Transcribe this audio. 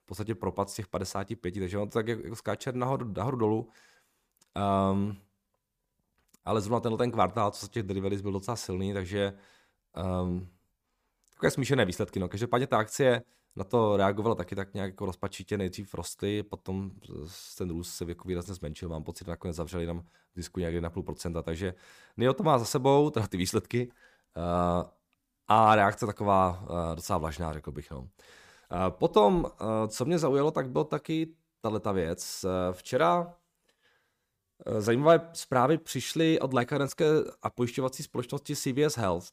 v podstatě propad z těch 55, takže on to tak jako skáče nahoru, nahoru dolů. Um, ale zrovna tenhle ten kvartál, co se těch delivery byl docela silný, takže um, takové smíšené výsledky. No. Každopádně ta akcie na to reagovala taky tak nějak jako rozpačitě, nejdřív rostly, potom ten růst se jako výrazně zmenšil, mám pocit, že nakonec zavřeli nám zisku někde na půl procenta, takže Neo to má za sebou, teda ty výsledky, uh, a reakce taková docela vlažná, řekl bych. Potom, co mě zaujalo, tak byla taky tahle ta věc. Včera zajímavé zprávy přišly od lékařské a pojišťovací společnosti CVS Health,